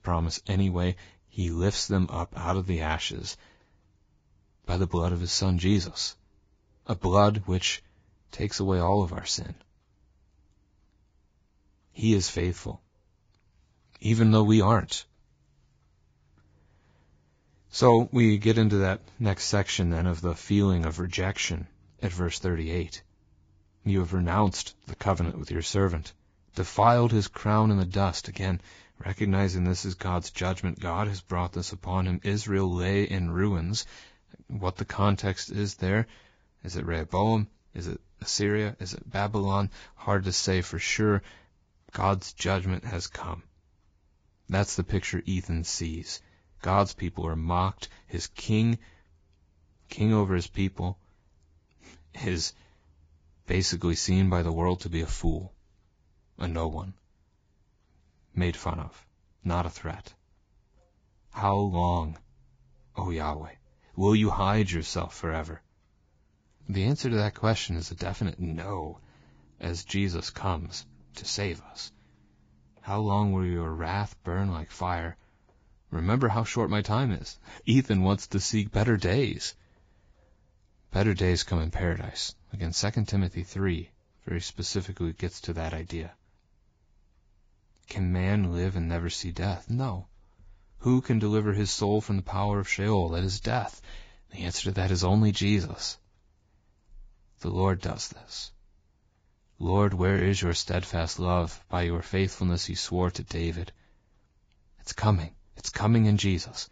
promise anyway. He lifts them up out of the ashes by the blood of His Son Jesus, a blood which takes away all of our sin. He is faithful, even though we aren't. So we get into that next section then of the feeling of rejection at verse 38. You have renounced the covenant with your servant defiled his crown in the dust again recognizing this as god's judgment god has brought this upon him israel lay in ruins what the context is there is it rehoboam is it assyria is it babylon hard to say for sure god's judgment has come that's the picture ethan sees god's people are mocked his king king over his people is basically seen by the world to be a fool a no one made fun of not a threat how long o oh yahweh will you hide yourself forever the answer to that question is a definite no as jesus comes to save us. how long will your wrath burn like fire remember how short my time is ethan wants to seek better days better days come in paradise again second timothy three very specifically gets to that idea can man live and never see death no who can deliver his soul from the power of sheol that is death the answer to that is only jesus the lord does this lord where is your steadfast love by your faithfulness you swore to david it's coming it's coming in jesus